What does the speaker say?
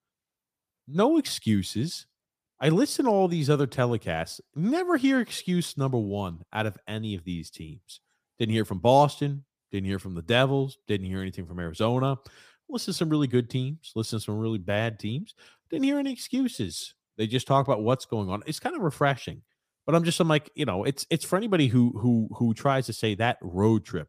No excuses. I listen to all these other telecasts, never hear excuse number one out of any of these teams. Didn't hear from Boston, didn't hear from the Devils, didn't hear anything from Arizona listen to some really good teams listen to some really bad teams didn't hear any excuses they just talk about what's going on it's kind of refreshing but i'm just i'm like you know it's it's for anybody who who who tries to say that road